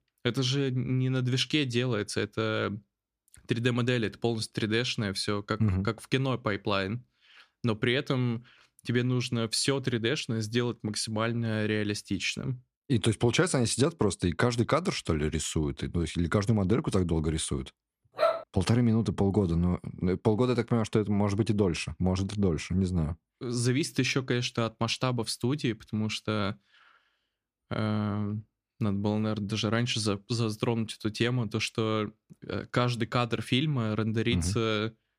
Это же не на движке делается, это 3D-модели, это полностью 3D-шное, все как, угу. как в кино пайплайн. Но при этом тебе нужно все 3D-шное сделать максимально реалистичным. И то есть получается, они сидят просто, и каждый кадр что ли рисуют, и, то есть, или каждую модельку так долго рисуют. Полторы минуты, полгода, но ну, полгода, я так понимаю, что это может быть и дольше, может и дольше, не знаю. Зависит еще, конечно, от масштаба в студии, потому что э, надо было, наверное, даже раньше за затронуть эту тему, то что каждый кадр фильма рендерится